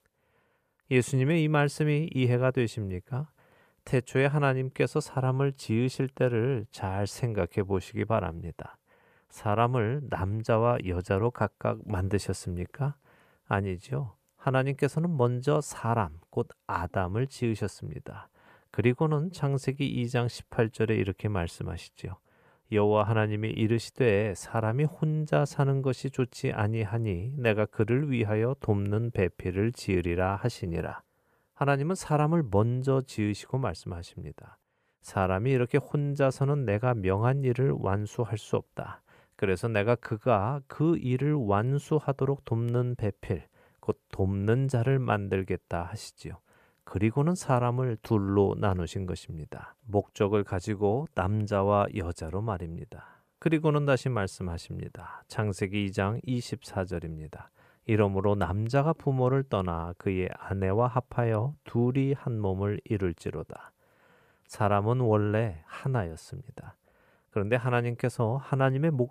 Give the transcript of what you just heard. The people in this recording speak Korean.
예수님의 이 말씀이 이해가 되십니까? 태초에 하나님께서 사람을 지으실 때를 잘 생각해 보시기 바랍니다. 사람을 남자와 여자로 각각 만드셨습니까? 아니죠. 하나님께서는 먼저 사람 곧 아담을 지으셨습니다. 그리고는 창세기 2장 18절에 이렇게 말씀하시지요. 여호와 하나님이 이르시되 사람이 혼자 사는 것이 좋지 아니하니 내가 그를 위하여 돕는 배필을 지으리라 하시니라. 하나님은 사람을 먼저 지으시고 말씀하십니다. 사람이 이렇게 혼자서는 내가 명한 일을 완수할 수 없다. 그래서 내가 그가 그 일을 완수하도록 돕는 배필 곧 돕는 자를 만들겠다 하시지요. 그리고는 사람을 둘로 나누신 것입니다. 목적을 가지고 남자와 여자로 말입니다. 그리고는 다시 말씀하십니다. 창세기 2장 24절입니다. 이러므로 남자가 부모를 떠나 그의 아내와 합하여 둘이 한 몸을 이룰지로다. 사람은 원래 하나였습니다. 그런데 하나님께서 하나님의